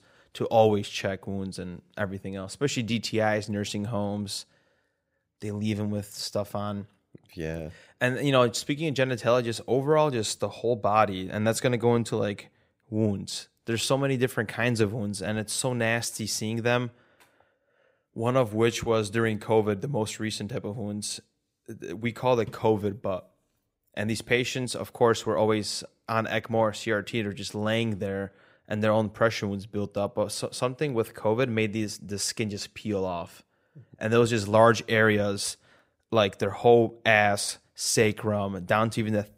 to always check wounds and everything else, especially DTIs, nursing homes. They leave them with stuff on yeah and you know speaking of genitalia just overall just the whole body and that's going to go into like wounds there's so many different kinds of wounds and it's so nasty seeing them one of which was during covid the most recent type of wounds we call it covid but and these patients of course were always on ecmo or crt they're just laying there and their own pressure wounds built up but so, something with covid made these the skin just peel off and those just large areas like their whole ass sacrum down to even the